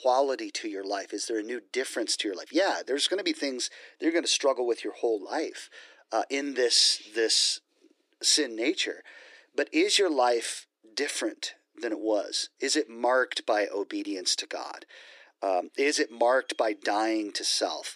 to your life is there a new difference to your life yeah there's going to be things that you're going to struggle with your whole life uh, in this this sin nature, but is your life different than it was? Is it marked by obedience to God? Um, is it marked by dying to self?